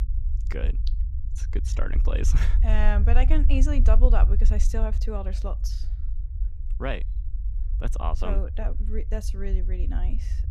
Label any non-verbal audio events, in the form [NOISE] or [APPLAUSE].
Good, it's a good starting place. [LAUGHS] um, but I can easily double that because I still have two other slots. Right, that's awesome. So that re- that's really really nice.